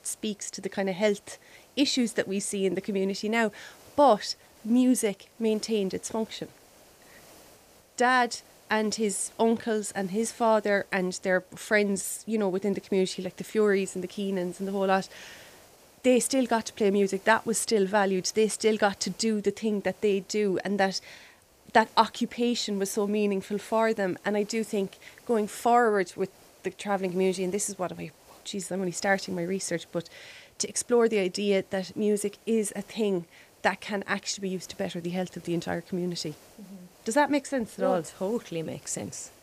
speaks to the kind of health issues that we see in the community now. But music maintained its function. Dad and his uncles and his father and their friends, you know, within the community, like the Furies and the Keenans and the whole lot, they still got to play music. That was still valued. They still got to do the thing that they do. And that. That occupation was so meaningful for them. And I do think going forward with the travelling community, and this is what I'm Jesus, oh, I'm only starting my research, but to explore the idea that music is a thing that can actually be used to better the health of the entire community. Mm-hmm. Does that make sense yeah. at all? Yeah. It totally makes sense.